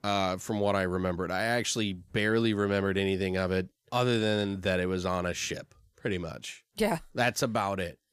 uh, from what i remembered i actually barely remembered anything of it other than that it was on a ship pretty much yeah that's about it